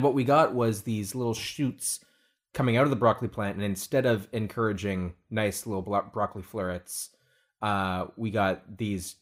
what we got was these little shoots coming out of the broccoli plant and instead of encouraging nice little blo- broccoli florets uh, we got these